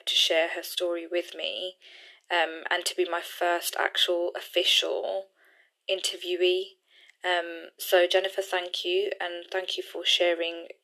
to share her story with me um, and to be my first actual official interviewee. Um, so, Jennifer, thank you. And thank you for sharing